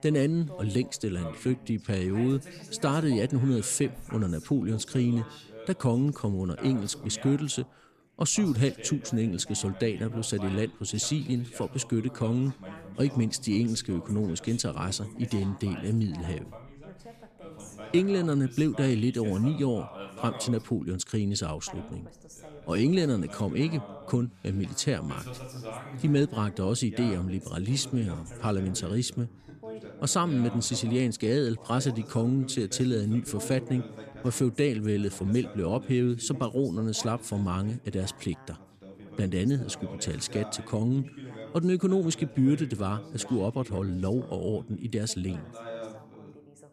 Den anden og længste flygtige periode startede i 1805 under Napoleonskrigene, da kongen kom under engelsk beskyttelse, og 7.500 engelske soldater blev sat i land på Sicilien for at beskytte kongen og ikke mindst de engelske økonomiske interesser i denne del af Middelhavet. Englænderne blev der i lidt over ni år, frem til Napoleons krigens afslutning. Og englænderne kom ikke kun med militær magt. De medbragte også idéer om liberalisme og parlamentarisme. Og sammen med den sicilianske adel pressede de kongen til at tillade en ny forfatning, hvor feudalvældet formelt blev ophævet, så baronerne slap for mange af deres pligter. Blandt andet at skulle betale skat til kongen, og den økonomiske byrde det var at skulle opretholde lov og orden i deres len